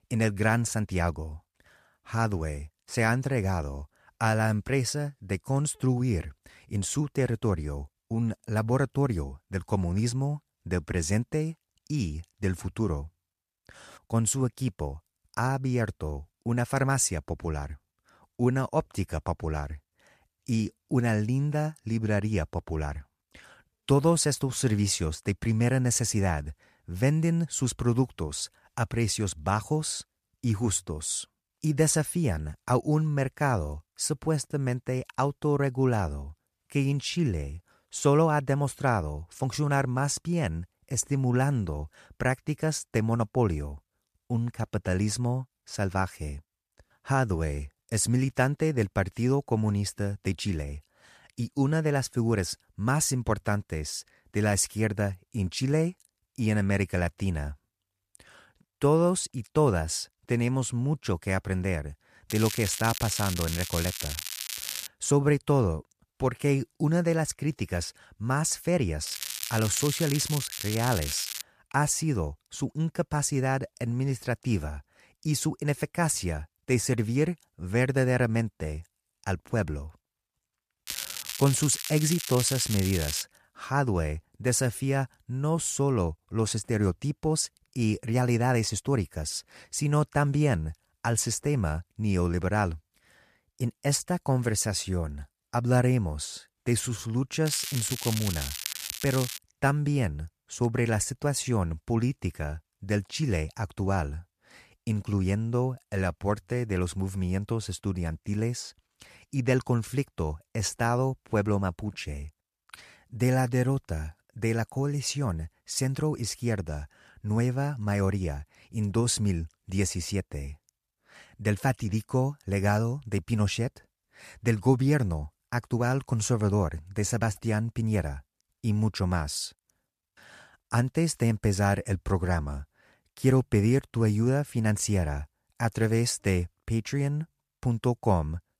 en el Gran Santiago. Hadway se ha entregado a la empresa de construir en su territorio un laboratorio del comunismo del presente y del futuro. Con su equipo ha abierto una farmacia popular, una óptica popular y una linda librería popular. Todos estos servicios de primera necesidad venden sus productos a precios bajos y justos y desafían a un mercado supuestamente autorregulado que en Chile solo ha demostrado funcionar más bien estimulando prácticas de monopolio, un capitalismo salvaje. Hadway es militante del Partido Comunista de Chile y una de las figuras más importantes de la izquierda en Chile y en América Latina. Todos y todas tenemos mucho que aprender de lo que está pasando en recoleta sobre todo porque una de las críticas más ferias a los socialismos reales ha sido su incapacidad administrativa y su ineficacia de servir verdaderamente al pueblo con sus exitosas medidas hadway desafía no solo los estereotipos y realidades históricas sino también al sistema neoliberal. En esta conversación hablaremos de sus luchas en su comuna, pero también sobre la situación política del Chile actual, incluyendo el aporte de los movimientos estudiantiles y del conflicto Estado-pueblo mapuche, de la derrota de la coalición Centro-izquierda, Nueva Mayoría en 2017. Del fatídico legado de Pinochet, del gobierno actual conservador de Sebastián Piñera y mucho más. Antes de empezar el programa, quiero pedir tu ayuda financiera a través de